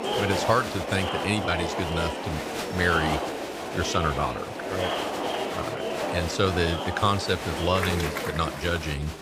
but it's hard to think that anybody's good enough to m- marry your son or daughter right uh and so the the concept of loving but not judging